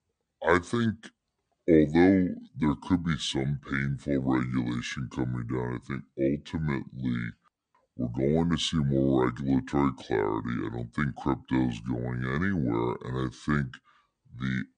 i think although there could be some painful regulation coming down i think ultimately we're going to see more regulatory clarity i don't think crypto is going anywhere and i think the